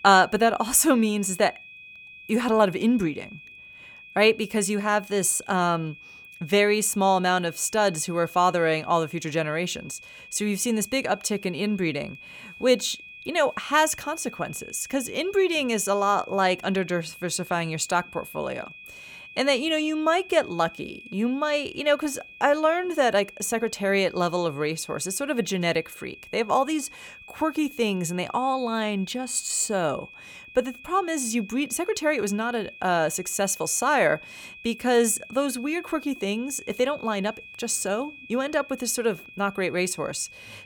but that also means that you had a lot of inbreeding right because you have this um, very small amount of studs who are fathering all the future generations so you've seen this big uptick in inbreeding which you know has consequences because inbreeding is a lot like under diversifying your stock portfolio and that you know you might get lucky you might you know because i learned that like secretariat level of racehorse is sort of a genetic freak they have all these quirky things and they all line just so but the problem is, is you breed secretariat was not a, a successful sire because those weird quirky things if they don't line up just so you end up with this sort of not great racehorse